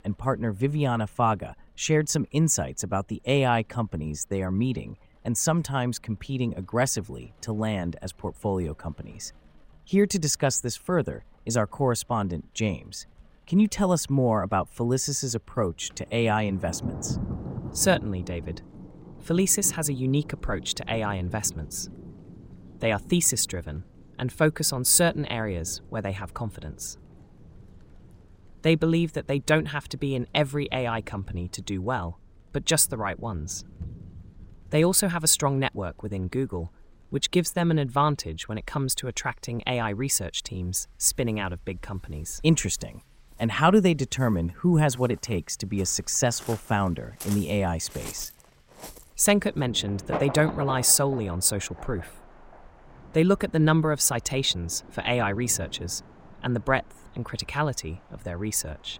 and partner Viviana Faga shared some insights about the AI companies they are meeting and sometimes competing aggressively to land as portfolio companies. Here to discuss this further is our correspondent, James. Can you tell us more about Felicis' approach to AI investments? Certainly, David. Felicis has a unique approach to AI investments. They are thesis driven and focus on certain areas where they have confidence. They believe that they don't have to be in every AI company to do well, but just the right ones. They also have a strong network within Google, which gives them an advantage when it comes to attracting AI research teams spinning out of big companies. Interesting. And how do they determine who has what it takes to be a successful founder in the AI space? Senkut mentioned that they don't rely solely on social proof. They look at the number of citations for AI researchers and the breadth and criticality of their research.